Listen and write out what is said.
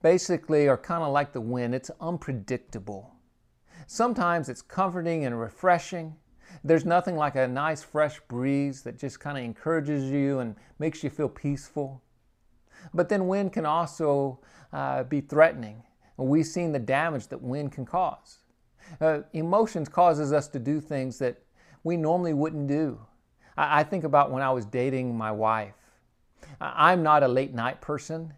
basically are kind of like the wind. it's unpredictable. sometimes it's comforting and refreshing. there's nothing like a nice fresh breeze that just kind of encourages you and makes you feel peaceful. but then wind can also uh, be threatening. we've seen the damage that wind can cause. Uh, emotions causes us to do things that we normally wouldn't do. i, I think about when i was dating my wife. I- i'm not a late night person.